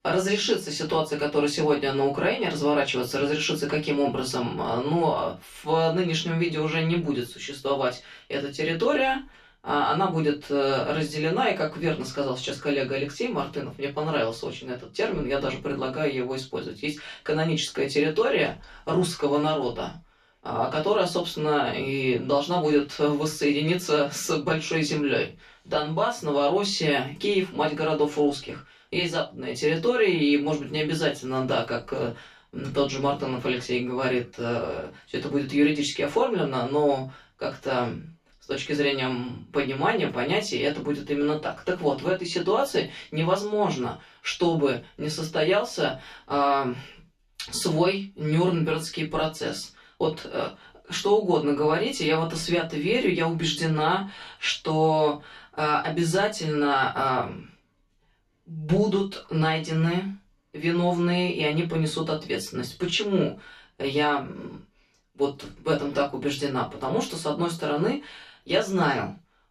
разрешится ситуация, которая сегодня на Украине разворачивается, разрешится каким образом, но ну, в нынешнем виде уже не будет существовать эта территория, она будет разделена, и, как верно сказал сейчас коллега Алексей Мартынов, мне понравился очень этот термин, я даже предлагаю его использовать. Есть каноническая территория русского народа, Которая, собственно, и должна будет воссоединиться с большой землей: Донбасс, Новороссия, Киев, мать городов русских есть западные территории, и, может быть, не обязательно, да, как тот же Мартынов Алексей говорит, все это будет юридически оформлено, но как-то с точки зрения понимания, понятия, это будет именно так. Так вот, в этой ситуации невозможно, чтобы не состоялся свой Нюрнбергский процесс. Вот что угодно говорите, я в это свято верю, я убеждена, что обязательно будут найдены виновные, и они понесут ответственность. Почему я вот в этом так убеждена? Потому что, с одной стороны, я знаю,